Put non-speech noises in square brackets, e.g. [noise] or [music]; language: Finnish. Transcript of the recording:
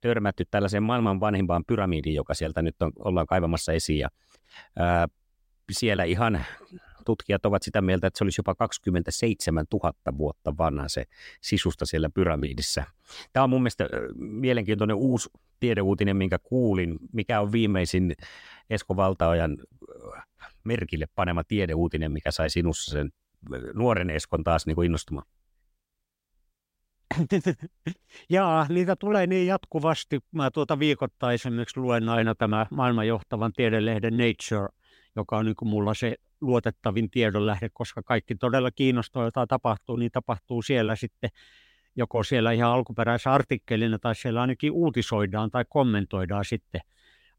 törmätty tällaisen maailman vanhimpaan pyramiidiin, joka sieltä nyt on, ollaan kaivamassa esiin. Ja, ää, siellä ihan tutkijat ovat sitä mieltä, että se olisi jopa 27 000 vuotta vanha se sisusta siellä pyramidissa. Tämä on mun mielestä mielenkiintoinen uusi tiedeuutinen, minkä kuulin. Mikä on viimeisin Eskovaltaajan merkille panema tiedeuutinen, mikä sai sinussa sen? nuoren Eskon taas niin innostumaan. [coughs] niitä tulee niin jatkuvasti. Mä tuota esimerkiksi luen aina tämä maailman tiedelehden Nature, joka on minulla niin mulla se luotettavin tiedonlähde, koska kaikki todella kiinnostaa, jota tapahtuu, niin tapahtuu siellä sitten joko siellä ihan alkuperäisessä artikkelina tai siellä ainakin uutisoidaan tai kommentoidaan